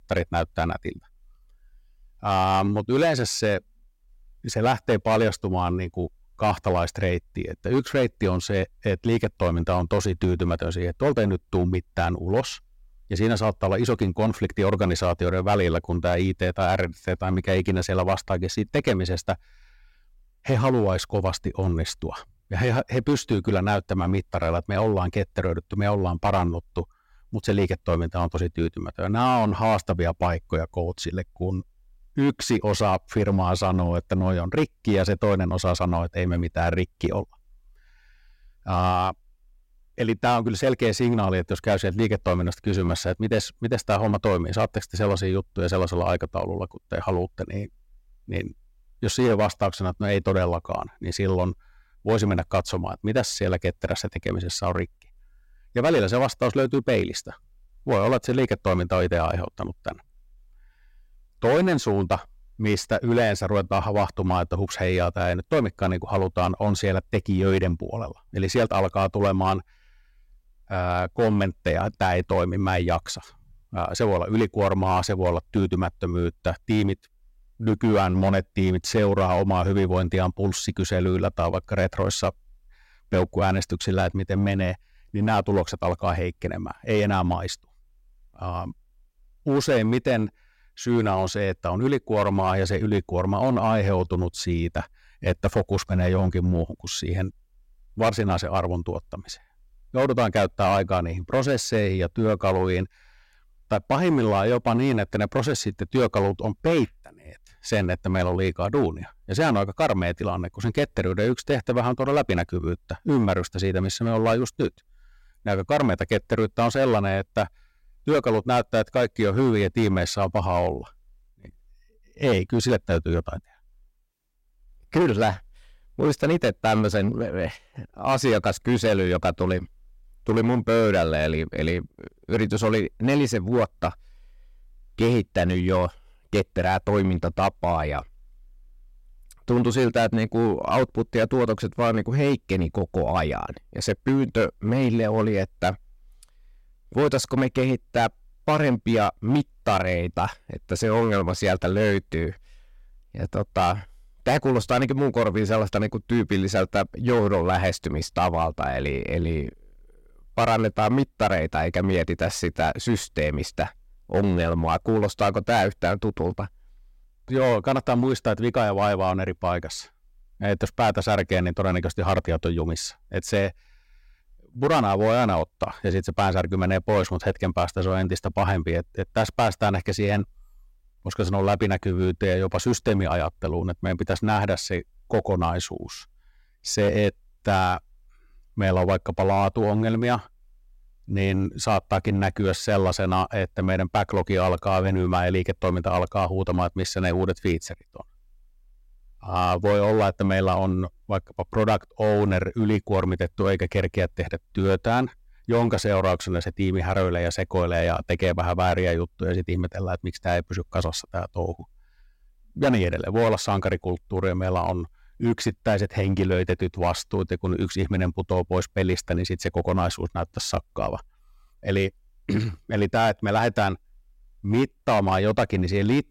näyttää nätillä. Ähm, mutta yleensä se, se lähtee paljastumaan niinku kahtalaista reittiä. Että yksi reitti on se, että liiketoiminta on tosi tyytymätön siihen, että tuolta ei nyt tule mitään ulos ja siinä saattaa olla isokin konflikti organisaatioiden välillä, kun tämä IT tai R&D tai mikä ikinä siellä vastaakin siitä tekemisestä, he haluaisivat kovasti onnistua. Ja he, he pystyvät kyllä näyttämään mittareilla, että me ollaan ketteröidytty, me ollaan parannuttu, mutta se liiketoiminta on tosi tyytymätön. Nämä on haastavia paikkoja coachille, kun yksi osa firmaa sanoo, että noi on rikki ja se toinen osa sanoo, että ei me mitään rikki olla. Uh, Eli tämä on kyllä selkeä signaali, että jos käy sieltä liiketoiminnasta kysymässä, että miten tämä homma toimii, saatteko te sellaisia juttuja sellaisella aikataululla, kun te haluatte, niin, niin jos siihen vastauksena, että no ei todellakaan, niin silloin voisi mennä katsomaan, että mitä siellä ketterässä tekemisessä on rikki. Ja välillä se vastaus löytyy peilistä. Voi olla, että se liiketoiminta on itse aiheuttanut tämän. Toinen suunta, mistä yleensä ruvetaan havahtumaan, että hups heijaa, tämä ei nyt toimikaan niin kuin halutaan, on siellä tekijöiden puolella. Eli sieltä alkaa tulemaan kommentteja, että tämä ei toimi, mä en jaksa. Se voi olla ylikuormaa, se voi olla tyytymättömyyttä. Tiimit, nykyään monet tiimit seuraa omaa hyvinvointiaan pulssikyselyillä tai vaikka retroissa peukkuäänestyksillä, että miten menee, niin nämä tulokset alkaa heikkenemään, ei enää maistu. Usein miten syynä on se, että on ylikuormaa ja se ylikuorma on aiheutunut siitä, että fokus menee johonkin muuhun kuin siihen varsinaisen arvon tuottamiseen joudutaan käyttää aikaa niihin prosesseihin ja työkaluihin, tai pahimmillaan jopa niin, että ne prosessit ja työkalut on peittäneet sen, että meillä on liikaa duunia. Ja sehän on aika karmea tilanne, kun sen ketteryyden yksi tehtävä on tuoda läpinäkyvyyttä, ymmärrystä siitä, missä me ollaan just nyt. Ja aika karmeita ketteryyttä on sellainen, että työkalut näyttää, että kaikki on hyvin ja tiimeissä on paha olla. Ei, kyllä sille täytyy jotain tehdä. Kyllä. Muistan itse tämmöisen asiakaskyselyn, joka tuli tuli mun pöydälle, eli, eli yritys oli nelisen vuotta kehittänyt jo ketterää toimintatapaa, ja tuntui siltä, että niinku outputti ja tuotokset vaan niinku heikkeni koko ajan. Ja se pyyntö meille oli, että voitaisko me kehittää parempia mittareita, että se ongelma sieltä löytyy. Tota, Tämä kuulostaa ainakin mun korviin sellaista niinku tyypilliseltä johdon lähestymistavalta, eli... eli parannetaan mittareita eikä mietitä sitä systeemistä ongelmaa, kuulostaako tämä yhtään tutulta. Joo, kannattaa muistaa, että vika ja vaiva on eri paikassa. Et jos päätä särkee, niin todennäköisesti hartiat on jumissa. Et se buranaa voi aina ottaa ja sitten se päänsärky menee pois, mutta hetken päästä se on entistä pahempi. Et, et tässä päästään ehkä siihen, koska se on läpinäkyvyyteen ja jopa systeemiajatteluun, että meidän pitäisi nähdä se kokonaisuus. Se, että meillä on vaikkapa laatuongelmia, niin saattaakin näkyä sellaisena, että meidän backlogi alkaa venymään ja liiketoiminta alkaa huutamaan, että missä ne uudet fiitserit on. Voi olla, että meillä on vaikkapa product owner ylikuormitettu eikä kerkeä tehdä työtään, jonka seurauksena se tiimi häröilee ja sekoilee ja tekee vähän vääriä juttuja ja sitten ihmetellään, että miksi tämä ei pysy kasassa tämä touhu. Ja niin edelleen. Voi olla sankarikulttuuri ja meillä on yksittäiset henkilöitetyt vastuut, ja kun yksi ihminen putoaa pois pelistä, niin sitten se kokonaisuus näyttäisi sakkaava. Eli, eli tämä, että me lähdetään mittaamaan jotakin, niin siihen